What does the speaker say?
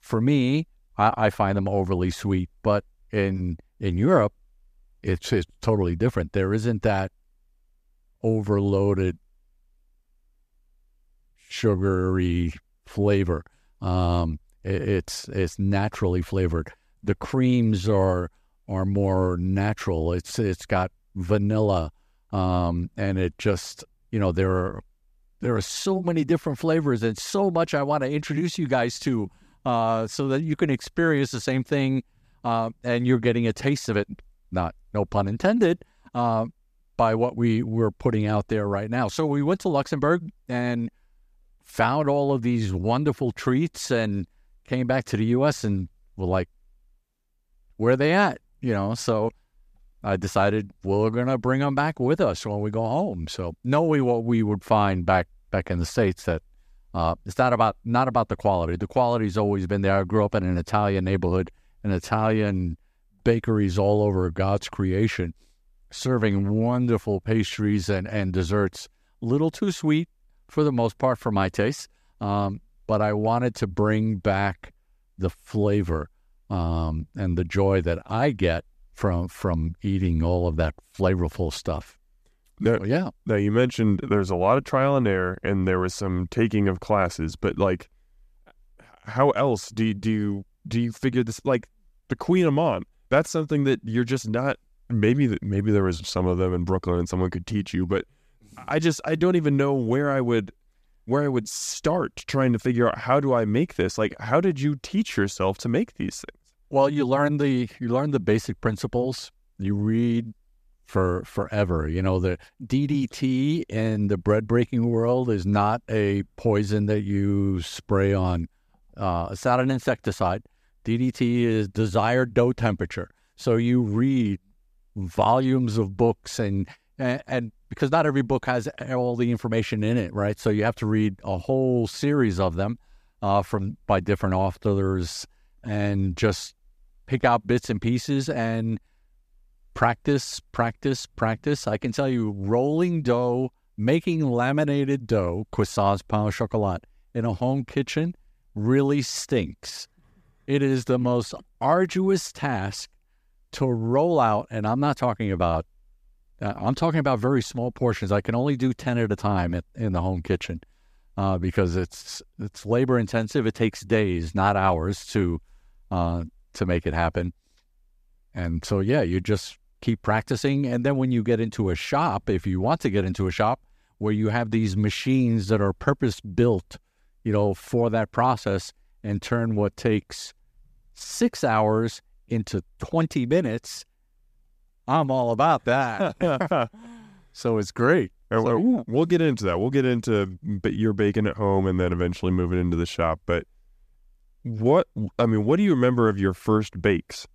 for me, I, I find them overly sweet. But in, in Europe, it's, it's totally different. There isn't that. Overloaded sugary flavor. Um, it, it's it's naturally flavored. The creams are are more natural. It's it's got vanilla, um, and it just you know there are there are so many different flavors and so much I want to introduce you guys to, uh, so that you can experience the same thing, uh, and you're getting a taste of it. Not no pun intended. Uh, by what we were putting out there right now, so we went to Luxembourg and found all of these wonderful treats, and came back to the U.S. and were like, "Where are they at?" You know. So I decided we're gonna bring them back with us when we go home. So knowing what we would find back back in the states, that uh, it's not about not about the quality. The quality's always been there. I grew up in an Italian neighborhood, and Italian bakeries all over God's creation. Serving wonderful pastries and and desserts, little too sweet for the most part for my taste. Um, but I wanted to bring back the flavor um, and the joy that I get from from eating all of that flavorful stuff. Now, so, yeah. Now you mentioned there's a lot of trial and error, and there was some taking of classes. But like, how else do you, do you, do you figure this? Like the Queen of Mont, That's something that you're just not. Maybe maybe there was some of them in Brooklyn, and someone could teach you. But I just I don't even know where I would where I would start trying to figure out how do I make this. Like how did you teach yourself to make these things? Well, you learn the you learn the basic principles. You read for forever. You know the DDT in the bread breaking world is not a poison that you spray on. Uh, it's not an insecticide. DDT is desired dough temperature. So you read volumes of books and, and, and because not every book has all the information in it, right? So you have to read a whole series of them, uh, from, by different authors and just pick out bits and pieces and practice, practice, practice. I can tell you rolling dough, making laminated dough, croissants, pain au chocolat in a home kitchen really stinks. It is the most arduous task to roll out, and I'm not talking about, I'm talking about very small portions. I can only do ten at a time at, in the home kitchen, uh, because it's it's labor intensive. It takes days, not hours, to uh, to make it happen. And so, yeah, you just keep practicing. And then when you get into a shop, if you want to get into a shop where you have these machines that are purpose built, you know, for that process, and turn what takes six hours into twenty minutes, I'm all about that. so it's great. Sorry. We'll get into that. We'll get into but your baking at home and then eventually moving into the shop. But what I mean, what do you remember of your first bakes?